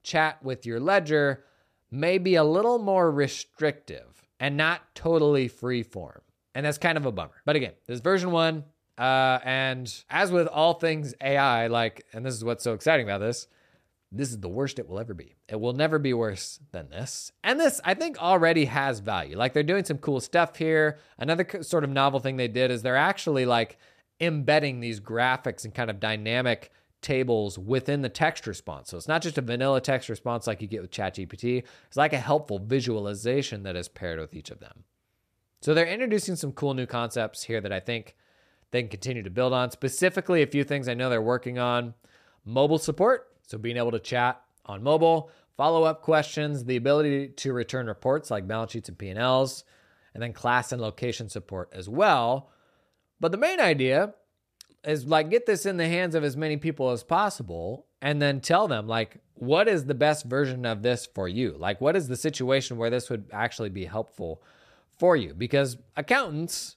chat with your ledger may be a little more restrictive and not totally free form, and that's kind of a bummer. But again, this version one, uh, and as with all things AI, like and this is what's so exciting about this: this is the worst it will ever be. It will never be worse than this, and this I think already has value. Like they're doing some cool stuff here. Another co- sort of novel thing they did is they're actually like embedding these graphics and kind of dynamic. Tables within the text response, so it's not just a vanilla text response like you get with ChatGPT. It's like a helpful visualization that is paired with each of them. So they're introducing some cool new concepts here that I think they can continue to build on. Specifically, a few things I know they're working on: mobile support, so being able to chat on mobile; follow-up questions; the ability to return reports like balance sheets and P and Ls; and then class and location support as well. But the main idea. Is like get this in the hands of as many people as possible and then tell them, like, what is the best version of this for you? Like, what is the situation where this would actually be helpful for you? Because accountants